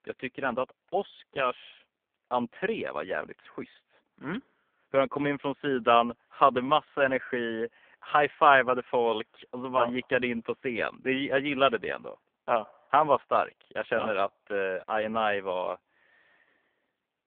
jag tycker ändå att Oscars entré var jävligt schysst. Mm. Hur han kom in från sidan, hade massa energi, high-fivade folk och så bara ja. gick han in på scen. Det, jag gillade det ändå. Ja. Han var stark. Jag känner ja. att uh, I, I var...